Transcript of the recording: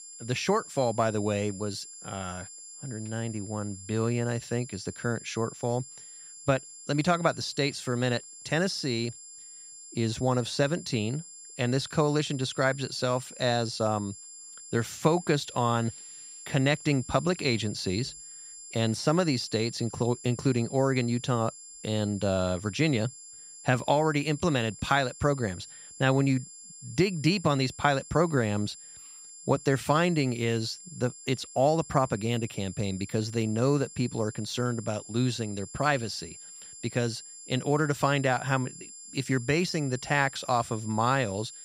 The shortfall, by the way, was. Uh, 191 billion i think is the current shortfall but let me talk about the states for a minute tennessee is one of 17 and this coalition describes itself as um, they're focused on connecting public agencies and some of these states inclo- including oregon utah and uh, virginia have already implemented pilot programs now when you dig deep on these pilot programs what they're finding is the it's all a propaganda campaign because they know that people are concerned about losing their privacy, because in order to find out how many— if you're basing the tax off of miles,